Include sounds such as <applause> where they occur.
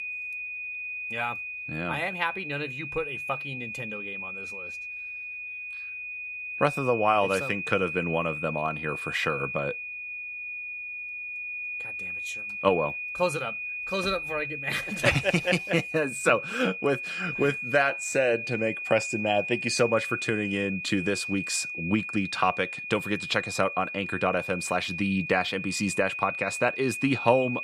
yeah yeah i am happy none of you put a fucking nintendo game on this list breath of the wild like some... i think could have been one of them on here for sure but god damn it sure oh well close it up close it up before i get mad <laughs> <laughs> so with with that said to make preston mad thank you so much for tuning in to this week's weekly topic don't forget to check us out on anchor.fm slash the dash NPCs dash podcast that is the home